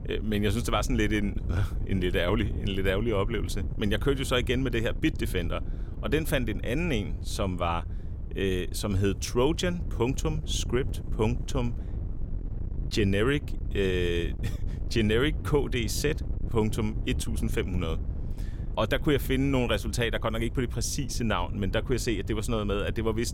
men jeg synes, det var sådan lidt en, øh, en, lidt ærgerlig, en lidt ærgerlig oplevelse. Men jeg kørte jo så igen med det her Bitdefender, og den fandt en anden en, som, var, øh, som hed Trojan.script.generic.kdz.1500. Øh, og der kunne jeg finde nogle resultater, der kom nok ikke på det præcise navn, men der kunne jeg se at det var sådan noget med at det var